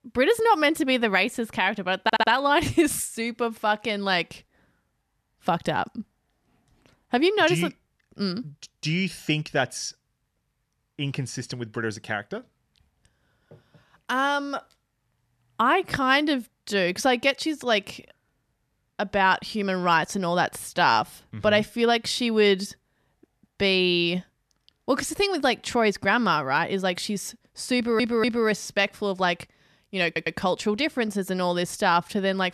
Britta's not meant to be the racist character, but that line is super fucking like fucked up. Have you noticed? Do you, that- mm. do you think that's inconsistent with Britta as a character? Um. I kind of do cuz I get she's like about human rights and all that stuff mm-hmm. but I feel like she would be well cuz the thing with like Troy's grandma right is like she's super respectful of like you know cultural differences and all this stuff to then